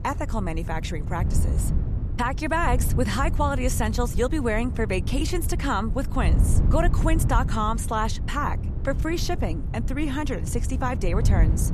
ethical manufacturing practices. Pack your bags with high-quality essentials you'll be wearing for vacations to come with Quince. Go to quince.com/pack for free shipping and three hundred and sixty-five day returns.